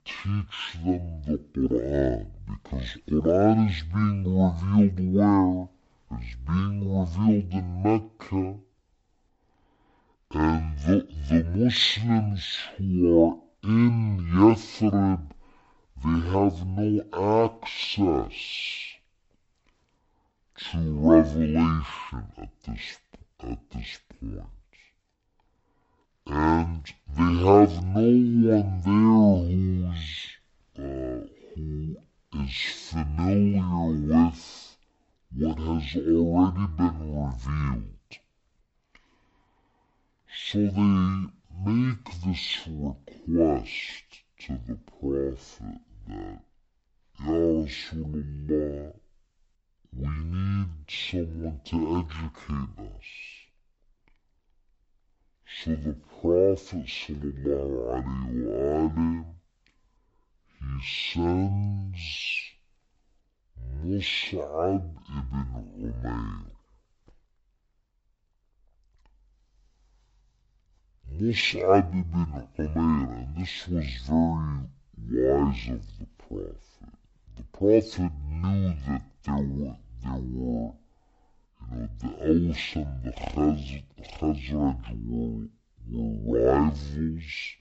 teach them the Qur'an. Because Qur'an is being revealed where? It's being revealed in Mecca. And the, the Muslims who are in Yathrib, they have no access to revelation at this, at this point and they have no one there who's uh, who is familiar with what has already been revealed so they make this request to the prophet that ya rasulullah we need someone to educate us so the prophet sallallahu alaihi sends mus'ab ibn umayr mus'ab ibn umayr and this was very wise of the prophet the prophet knew that there were there were you know, the aus and the Khaz, khazraj were, were rivals